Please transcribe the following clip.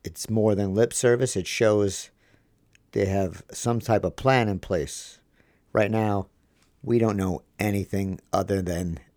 it's more than lip service. it shows they have some type of plan in place. right now, we don't know anything other than